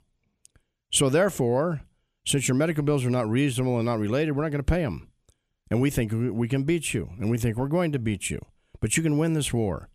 So, therefore, since your medical bills are not reasonable and not related, we're not going to pay them. And we think we can beat you. And we think we're going to beat you. But you can win this war.